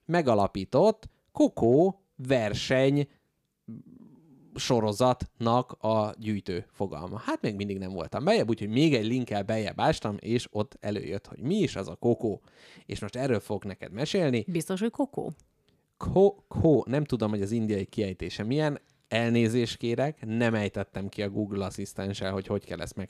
megalapított Coco verseny, sorozatnak a gyűjtő fogalma. Hát még mindig nem voltam bejebb, úgyhogy még egy linkel bejebb ástam, és ott előjött, hogy mi is az a kokó. És most erről fogok neked mesélni. Biztos, hogy kokó? Ko Nem tudom, hogy az indiai kiejtése milyen. Elnézést kérek, nem ejtettem ki a Google asszisztens hogy hogy kell ezt